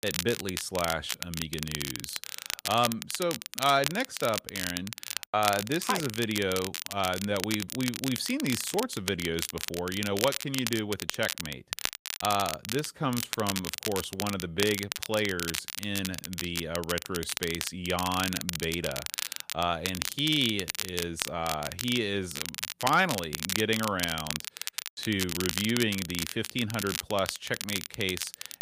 at Bitly slash Amiga News. Um, so uh, next up, Aaron. Uh, this Hi. is a video uh, that we've we we've, we've seen these sorts of videos before. You know what can you do with a checkmate? Uh, this comes from, of course, one of the big players in the uh, retro space, Jan Beta, uh, and he is uh, he is finally getting around to reviewing the 1500 plus checkmate case